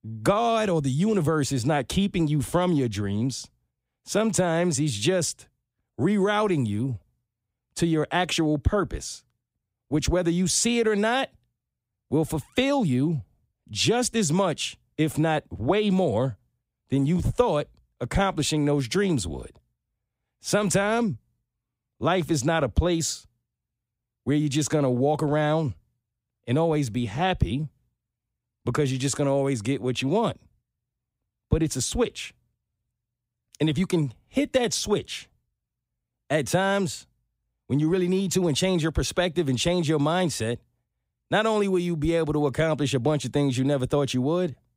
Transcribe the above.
God or the universe is not keeping you from your dreams. Sometimes He's just rerouting you to your actual purpose, which whether you see it or not, Will fulfill you just as much, if not way more, than you thought accomplishing those dreams would. Sometimes life is not a place where you're just gonna walk around and always be happy because you're just gonna always get what you want. But it's a switch. And if you can hit that switch at times when you really need to and change your perspective and change your mindset, not only will you be able to accomplish a bunch of things you never thought you would,